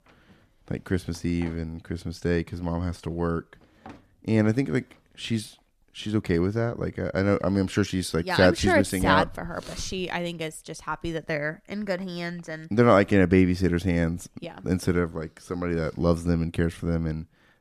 like Christmas Eve and Christmas day cause mom has to work. And I think like she's, She's okay with that. Like I know. I mean, I'm sure she's like yeah, sad. I'm she's sure missing it's sad out for her, but she, I think, is just happy that they're in good hands and they're not like in a babysitter's hands. Yeah. instead of like somebody that loves them and cares for them and